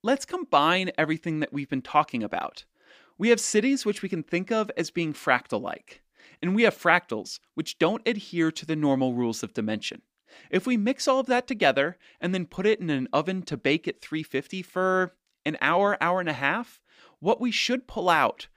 let's combine everything that we've been talking about. We have cities which we can think of as being fractal like, and we have fractals which don't adhere to the normal rules of dimension. If we mix all of that together and then put it in an oven to bake at 350 for an hour, hour and a half, what we should pull out